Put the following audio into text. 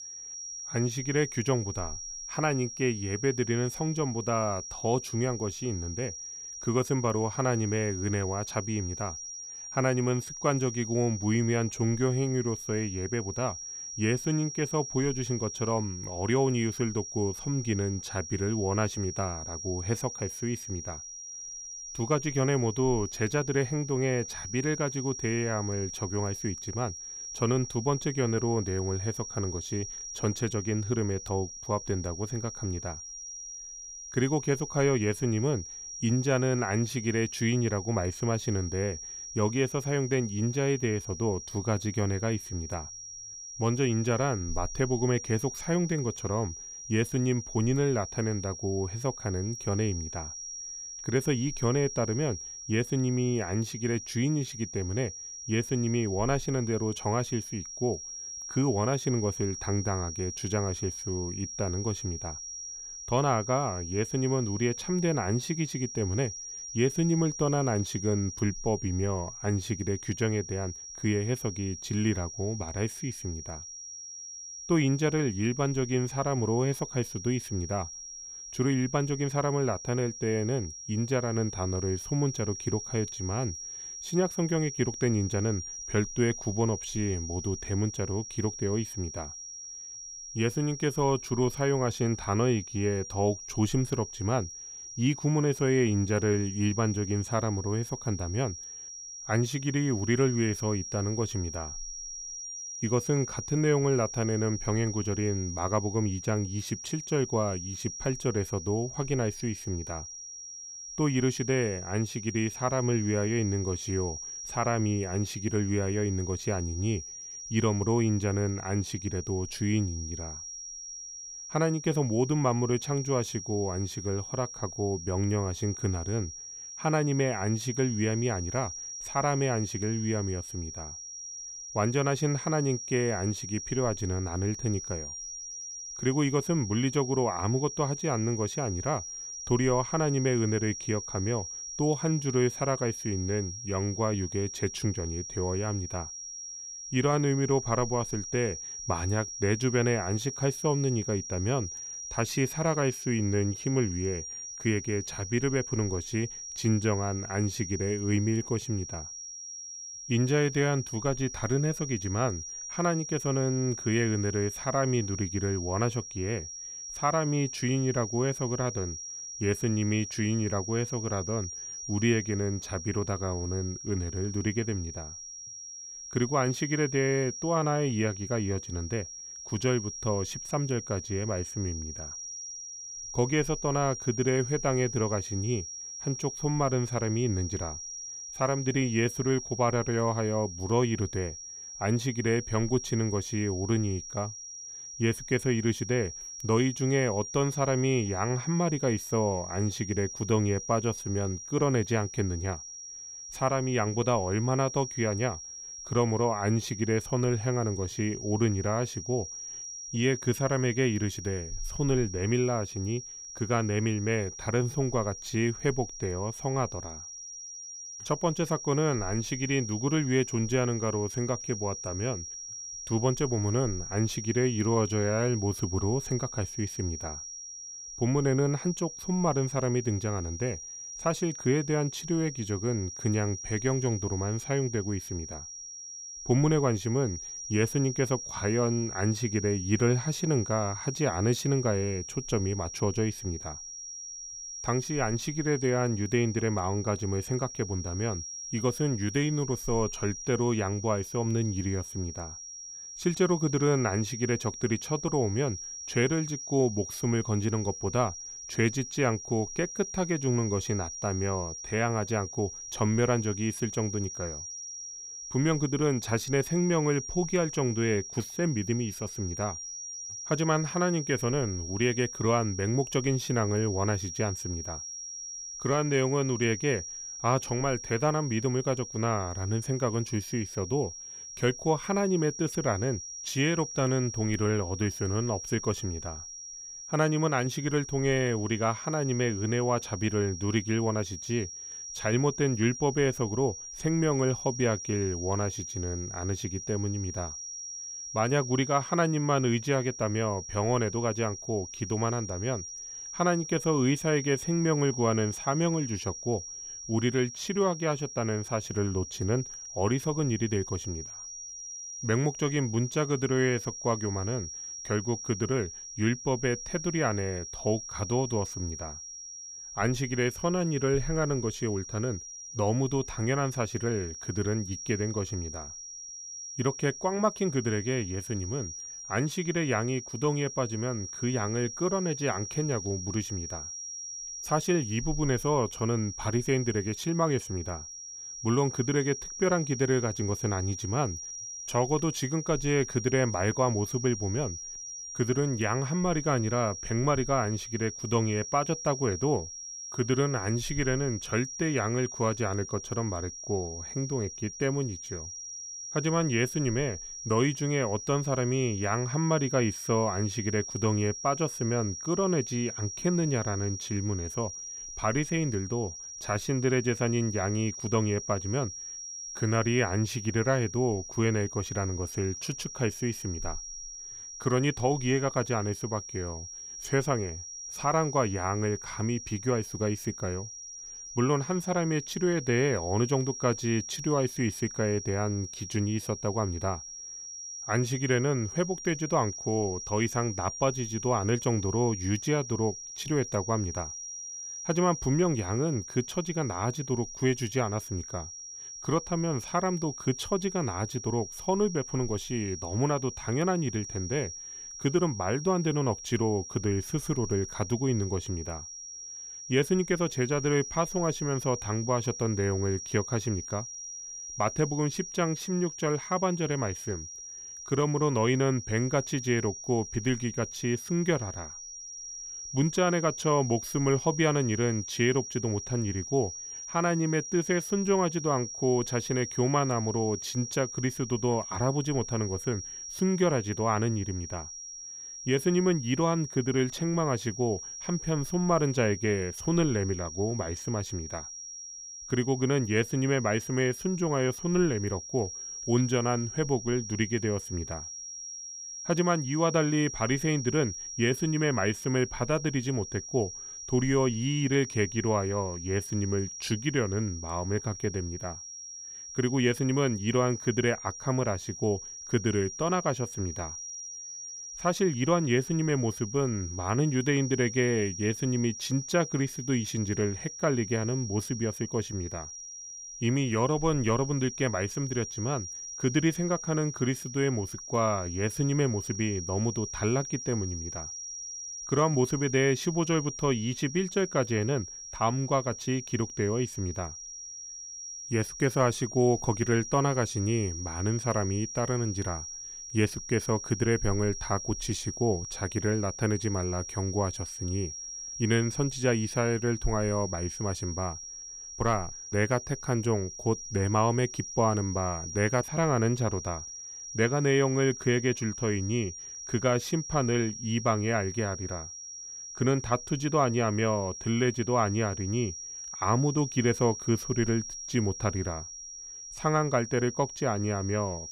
안식일의 규정보다 하나님께 예배드리는 성전보다 더 중요한 것이 있는데 그것은 바로 하나님의 은혜와 자비입니다. 하나님은 습관적이고 무의미한 종교행위로서의 예배보다 예수님께서 보여주신 것처럼 어려운 이웃을 돕고 섬기는 자비를 원하십니다. 라고 해석할 수 있습니다. 두 가지 견해 모두 제자들의 행동에 자비를 가지고 대해야함을 적용할 수 있지만 저는 두 번째 견해로 내용을 해석하는 것이 전체적인 흐름에 더욱 부합된다고 생각합니다. 그리고 계속하여 예수님은 인자는 안식일의 주인이라고 말씀하시는데, 여기에서 사용된 인자에 대해서도 두 가지 견해가 있습니다. 먼저 인자란 마태복음에 계속 사용된 것처럼 예수님 본인을 나타낸다고 해석하는 견해입니다. 그래서 이 견해에 따르면 예수님이 안식일의 주인이시기 때문에 예수님이 원하시는 대로 정하실 수 있고, 그 원하시는 것을 당당하게 주장하실 수 있다는 것입니다. 더 나아가 예수님은 우리의 참된 안식이시기 때문에 예수님을 떠난 안식은 불법이며 안식일의 규정에 대한 그의 해석이 진리라고 말할 수 있습니다. 또 인자를 일반적인 사람으로 해석할 수도 있습니다. 주로 일반적인 사람을 나타낼 때에는 인자라는 단어를 소문자로 기록하였지만 신약 성경에 기록된 인자는 별도의 구분 없이 모두 대문자로 기록되어 있습니다. 예수님께서 주로 사용하신 단어이기에 더욱 조심스럽지만 이 구문에서의 인자를 일반적인 사람으로 해석한다면 안식일이 우리를 위해서 있다는 것입니다. 이것은 같은 내용을 나타내는 병행구절인 마가복음 2장 27절과 28절에서도 확인할 수 있습니다. 또 이르시되 안식일이 사람을 위하여 있는 것이요. 사람이 안식일을 위하여 있는 것이 아니니 이러므로 인자는 안식이래도 주인이니라 하나님께서 모든 만물을 창조하시고 안식을 허락하고 명령하신 그 날은 하나님의 안식을 위함이 아니라 사람의 안식을 위함이었습니다. 완전하신 하나님께 안식이 필요하지는 않을 테니까요. 그리고 이것은 물리적으로 아무 것도 하지 않는 것이 아니라 도리어 하나님의 은혜를 기억하며 또한 주를 살아갈 수 있는 영과 육의 재충전이 되어야 합니다. 이러한 의미로 바라보았을 때, 만약 내 주변에 안식할 수 없는 이가 있다면, 다시 살아갈 수 있는 힘을 위해 그에게 자비를 베푸는 것이 진정한 안식일의 의미일 것입니다. 인자에 대한 두 가지 다른 해석이지만, 하나님께서는 그의 은혜를 사람이 누리기를 원하셨기에, 사람이 주인이라고 해석을 하던, 예수님이 주인이라고 해석을 하던, 우리에게는 자비로 다가오는 은혜를 누리게 됩니다. 그리고 안식일에 대해 또 하나의 이야기가 이어지는데 9절부터 13절까지의 말씀입니다. 거기에서 떠나 그들의 회당에 들어가시니 한쪽 손 마른 사람이 있는지라 사람들이 예수를 고발하려 하여 물어 이르되 안식일에 병 고치는 것이 옳으니이까 예수께서 이르시되 너희 중에 어떤 사람이 양한 마리가 있어 안식일에 구덩이에 빠졌으면 끌어내지 않겠느냐 사람이 양보다 얼마나 더 귀하냐 그러므로 안식일에 선을 행하는 것이 옳으니라 하시고 이에 그 사람에게 이르시되 손을 내밀라 하시니 그가 내밀매 다른 손과 같이 회복되어 성하더라 첫 번째 사건은 안식일이 누구를 위해 존재하는가로 생각해 보았다면 두 번째 본문은 안식일에 이루어져야 할 모습으로 생각할 수 있습니다 본문에는 한쪽 손마른 사람이 등장하는데 사실 그에 대한 치료의 기적은 그냥 배경 정도로만 사용되고 있습니다 본문의 관심은 예수님께서 과연 안식일에 일을 하시는가 하지 않으시는가에 초점이 맞추어져 있습니다. 당시 안식일에 대한 유대인들의 마음가짐을 생각해 본다면 이것은 유대인으로서 절대로 양보할 수 없는 일이었습니다. 실제로 그들은 안식일에 적들이 쳐들어오면 죄를 짓고 목숨을 건지는 것보다 죄 짓지 않고 깨끗하게 죽는 것이 낫다며 대항하지 않고 전멸한 적이 있을 정도니까요. 분명 그들은 자신의 생명을 포기할 정도의 굳센 믿음이 있었습니다. 하지만 하나님께서는 우리에게 그러한 맹목적인 신앙을 원하시지 않습니다. 그러한 내용은 우리에게 아 정말 대단한 믿음을 가졌구나 라는 생각은 줄수 있어도 결코 하나님의 뜻을 아는 지혜롭다는 동의를 얻을 수는 없을 것입니다. 하나님은 안식일을 통해 우리가 하나님의 은혜와 자비를 누리길 원하시지 잘못된 율법의 해석으로 생명을 허비하길 원하시지는 않으시기 때문입니다. 만약 우리가 하나님만 의지하겠다며 병원에도 가지 않고 기도만 한다면 하나님께서 의사에게 생명을 구하는 사명을 주셨고 우리를 치료하게 하셨다는 사실을 놓치는 어리석은 일이 될 것입니다. 맹목적인 문자 그들의 해석과 교만은 결국 그들을 율법의 테두리 안에 더욱 가두어 두었습니다. 안식일에 선한 일을 행하는 것이 옳다는 너무도 당연한 사실을 그들은 잊게 된 것입니다. 이렇게 꽉 막힌 그들에게 예수님은 안식일의 양이 구덩이에 빠지면 그 양을 끌어내지 않겠냐고 물으십니다. 사실 이 부분에서 저는 바리새인들에게 실망했습니다. 물론 그들에게 특별한 기대를 가진 것은 아니지만 적어도 지금까지의 그들의 말과 모습을 보면 그들은 양한 마리가 아니라 백 마리가 안식일의 구덩이에 빠졌다고 해도 그들은 안식일에는 절대 양을 구하지 않을 것처럼 말했고 행동했기 때문이죠. 하지만 예수님의 너희 중에 어떤 사람이 양한 마리가 있어 안식일의 구덩이에 빠졌으면 끌어내지 않겠느냐라는 질문에서 바리새인들도 자신들의 재산인 양이 구덩이에 빠지면 그날이 안식일이라 해도 구해낼 것이라는 것을 추측할 수 있습니다. 그러니 더욱 이해가 가지 않을 수 밖에요. 세상에 사람과 양을 감히 비교할 수가 있을까요? 물론 한 사람의 치료에 대해 어느 정도까지 치료할 수 있을까에 대한 기준이 있었다고 합니다. 안식일에는 회복되지도 않고 더 이상 나빠지지도 않을 정도로 유지하도록 치료했다고 합니다. 하지만 분명 양은 그 처지가 나아지도록 구해주지 않았습니까? 그렇다면 사람도 그 처지가 나아지도록 선을 베푸는 것이 너무나도 당연한 일일 텐데 그들은 말도 안 되는 억지로 그들 스스로를 가두고 있는 것입니다. 예수님께서 제자들을 파송하시면서 당부하셨던 내용을 기억하십니까? 마태복음 10장 16절 하반절의 말씀. 그러므로 너희는 뱀같이 지혜롭고 비둘기같이 순결하라. 문자 안에 갇혀 목숨을 허비하는 일은 지혜롭지도 못한 일이고 하나님의 뜻에 순종하지도 않고 자신의 교만함으로 진짜 그리스도도 알아보지 못하는 것은 순결하지도 않은 일입니다. 예수님은 이러한 그들을 책망하시고 한편 손 마른 자에게 손을 내밀라고 말씀하십니다. 그리고 그는 예수님의 말씀에 순종하여 손을 내밀었고 온전한 회복을 누리게 되었습니다. 하지만 이와 달리 바리새인들은 예수님의 말씀을 받아들이지 못했고 도리어 이 일을 계기로하여 예수님을 죽이려는 마음을 갖게 됩니다. 그리고 예수님은 이러한 그들의 악함을 아시고 그들을 떠나가셨습니다. 사실 이러한 예수님의 모습은 많은 유대인들에게 예수님이 진짜 그리스도이신지를 헷갈리게 하는 모습이었을 것입니다. 이미 여러 번 여러분들께 말씀드렸지만. 그들이 생각하는 그리스도의 모습과 예수님의 모습이 너무도 달랐기 때문입니다. 그런 모습에 대해 15절부터 21절까지에는 다음과 같이 기록되어 있습니다. 예수께서 하시고 거기를 떠나가시니 많은 사람이 따르는지라 예수께서 그들의 병을 다 고치시고 자기를 나타내지 말라 경고하셨으니 이는 선지자 이사회를 통하여 말씀하신 바 보라, 내가 택한 종곧내 마음에 기뻐하는 바 내가 사랑하는 자로다. 내가 내용을 그에게 줄터이니 그가 심판을 이방에 알게 하리라. 그는 다투지도 아니하며 들레지도 아니하리니 아무도 길에서 그 소리를 듣지 못하리라. 상한 갈대를 꺾지 아니하며